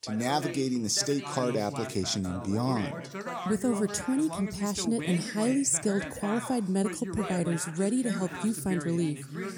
to navigating the state card application and beyond. With over 20 compassionate and highly skilled qualified medical providers ready to help you find relief,